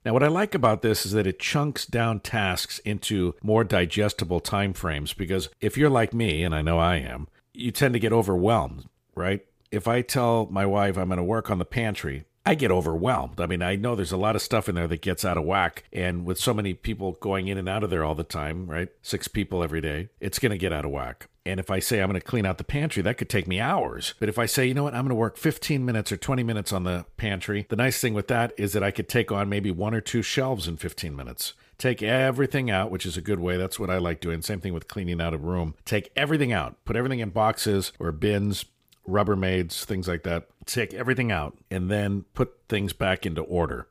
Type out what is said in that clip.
Now what I like about this is that it chunks down tasks into more digestible time frames because if you're like me and I know I am, you tend to get overwhelmed, right? If I tell my wife I'm going to work on the pantry, I get overwhelmed. I mean, I know there's a lot of stuff in there that gets out of whack. And with so many people going in and out of there all the time, right? Six people every day. It's going to get out of whack. And if I say I'm going to clean out the pantry, that could take me hours. But if I say, you know what? I'm going to work 15 minutes or 20 minutes on the pantry. The nice thing with that is that I could take on maybe one or two shelves in 15 minutes. Take everything out, which is a good way. That's what I like doing. Same thing with cleaning out a room. Take everything out. Put everything in boxes or bins rubber maids things like that take everything out and then put things back into order